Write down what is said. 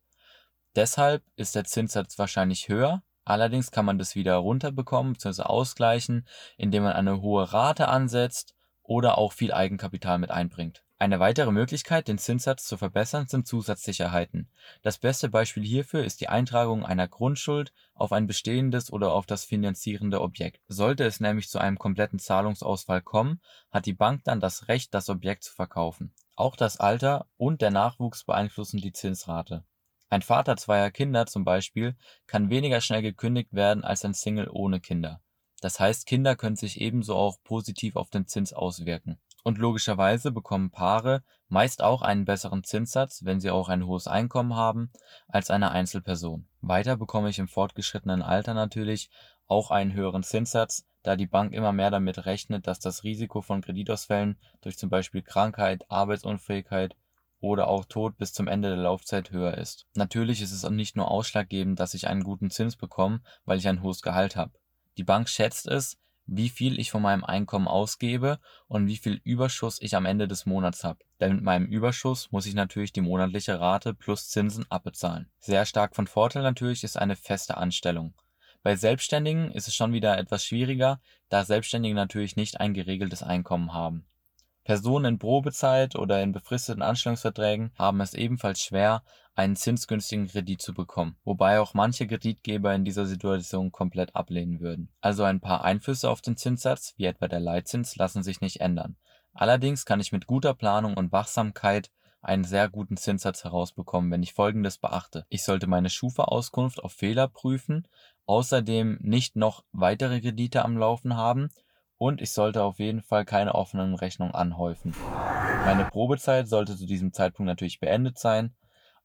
Deshalb ist der Zinssatz wahrscheinlich höher, allerdings kann man das wieder runterbekommen bzw. ausgleichen, indem man eine hohe Rate ansetzt oder auch viel Eigenkapital mit einbringt. Eine weitere Möglichkeit, den Zinssatz zu verbessern, sind Zusatzsicherheiten. Das beste Beispiel hierfür ist die Eintragung einer Grundschuld auf ein bestehendes oder auf das finanzierende Objekt. Sollte es nämlich zu einem kompletten Zahlungsausfall kommen, hat die Bank dann das Recht, das Objekt zu verkaufen. Auch das Alter und der Nachwuchs beeinflussen die Zinsrate. Ein Vater zweier Kinder zum Beispiel kann weniger schnell gekündigt werden als ein Single ohne Kinder. Das heißt, Kinder können sich ebenso auch positiv auf den Zins auswirken. Und logischerweise bekommen Paare meist auch einen besseren Zinssatz, wenn sie auch ein hohes Einkommen haben, als eine Einzelperson. Weiter bekomme ich im fortgeschrittenen Alter natürlich auch einen höheren Zinssatz, da die Bank immer mehr damit rechnet, dass das Risiko von Kreditausfällen durch zum Beispiel Krankheit, Arbeitsunfähigkeit, oder auch tot bis zum Ende der Laufzeit höher ist. Natürlich ist es auch nicht nur ausschlaggebend, dass ich einen guten Zins bekomme, weil ich ein hohes Gehalt habe. Die Bank schätzt es, wie viel ich von meinem Einkommen ausgebe und wie viel Überschuss ich am Ende des Monats habe. Denn mit meinem Überschuss muss ich natürlich die monatliche Rate plus Zinsen abbezahlen. Sehr stark von Vorteil natürlich ist eine feste Anstellung. Bei Selbstständigen ist es schon wieder etwas schwieriger, da Selbstständige natürlich nicht ein geregeltes Einkommen haben. Personen in Probezeit oder in befristeten Anstellungsverträgen haben es ebenfalls schwer, einen zinsgünstigen Kredit zu bekommen. Wobei auch manche Kreditgeber in dieser Situation komplett ablehnen würden. Also ein paar Einflüsse auf den Zinssatz, wie etwa der Leitzins, lassen sich nicht ändern. Allerdings kann ich mit guter Planung und Wachsamkeit einen sehr guten Zinssatz herausbekommen, wenn ich Folgendes beachte. Ich sollte meine Schufa-Auskunft auf Fehler prüfen, außerdem nicht noch weitere Kredite am Laufen haben, und ich sollte auf jeden Fall keine offenen Rechnungen anhäufen. Meine Probezeit sollte zu diesem Zeitpunkt natürlich beendet sein.